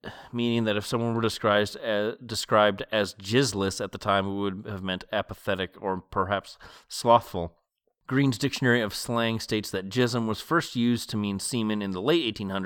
meaning that if someone were described as described as jizless at the time, it would have meant apathetic or perhaps slothful. Green's Dictionary of Slang states that jism was first used to mean semen in the late